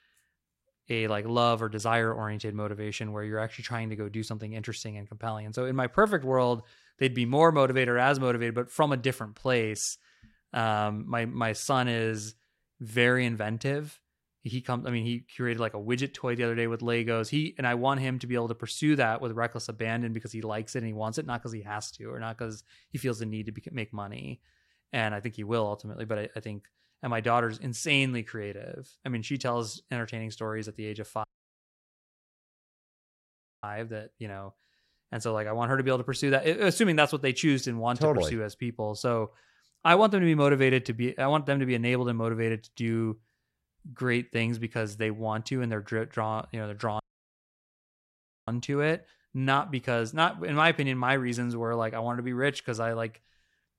a, like love or desire oriented motivation where you're actually trying to go do something interesting and compelling. And so in my perfect world, they'd be more motivated or as motivated, but from a different place. Um, my, my son is very inventive. He comes, I mean, he curated like a widget toy the other day with Legos. He, and I want him to be able to pursue that with reckless abandon because he likes it and he wants it not because he has to, or not because he feels the need to be, make money. And I think he will ultimately, but I, I think and my daughter's insanely creative. I mean, she tells entertaining stories at the age of 5 that, you know, and so like I want her to be able to pursue that. Assuming that's what they choose and want totally. to pursue as people. So I want them to be motivated to be I want them to be enabled and motivated to do great things because they want to and they're dra- drawn, you know, they're drawn to it, not because not in my opinion my reasons were like I wanted to be rich because I like,